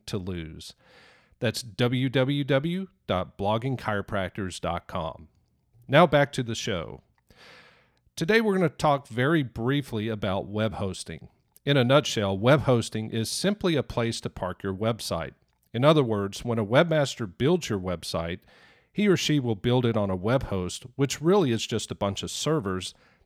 to lose. That's www.bloggingchiropractors.com. Now back to the show. Today we're going to talk very briefly about web hosting. In a nutshell, web hosting is simply a place to park your website. In other words, when a webmaster builds your website, he or she will build it on a web host, which really is just a bunch of servers